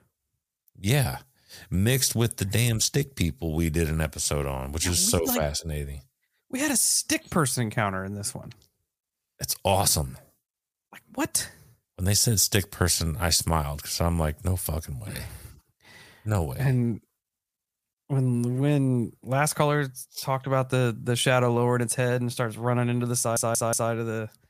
yeah mixed with the damn stick people we did an episode on which is yeah, so like- fascinating we had a stick person encounter in this one. That's awesome. Like what? When they said stick person, I smiled because I'm like, no fucking way, no way. And when when last caller talked about the the shadow lowered its head and starts running into the side of the